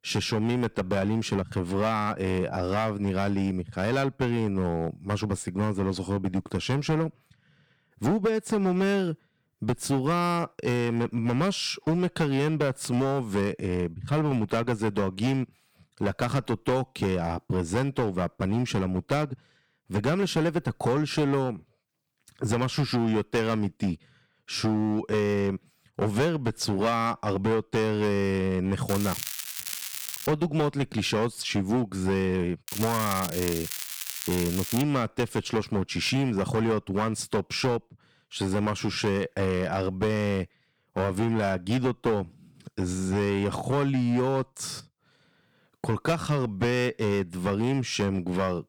ששומעים את הבעלים של החברה הרב נראה לי מיכאל אלפרין או משהו בסגנון הזה, לא זוכר בדיוק את השם שלו והוא בעצם אומר בצורה ממש הוא מקריין בעצמו ובכלל במותג הזה דואגים לקחת אותו כהפרזנטור, והפנים של המותג וגם לשלב את הקול שלו זה משהו שהוא יותר אמיתי שהוא עובר בצורה הרבה יותר uh, נכונה. עוד דוגמאות לקלישאות שיווק זה כמו uh, uh, uh, נותנים מעטפת 360 זה יכול להיות one-stop shop שזה משהו שהרבה uh, אוהבים להגיד אותו זה יכול להיות כל כך הרבה uh, דברים שהם כבר